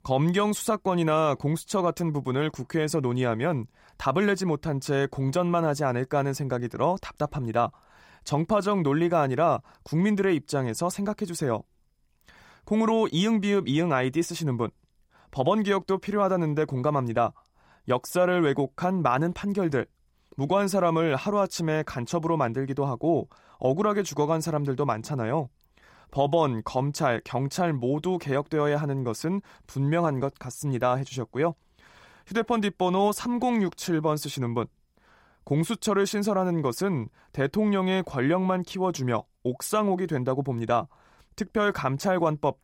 검경 수사권이나 공수처 같은 부분을 국회에서 논의하면 답을 내지 못한 채 공전만 하지 않을까 하는 생각이 들어 답답합니다. 정파적 논리가 아니라 국민들의 입장에서 생각해주세요. 콩으로 이응비읍 이응 아이디 쓰시는 분. 법원 개혁도 필요하다는데 공감합니다. 역사를 왜곡한 많은 판결들. 무고한 사람을 하루 아침에 간첩으로 만들기도 하고 억울하게 죽어간 사람들도 많잖아요. 법원, 검찰, 경찰 모두 개혁되어야 하는 것은 분명한 것 같습니다. 해주셨고요. 휴대폰 뒷번호 3067번 쓰시는 분. 공수처를 신설하는 것은 대통령의 권력만 키워주며 옥상 옥이 된다고 봅니다. 특별 감찰관법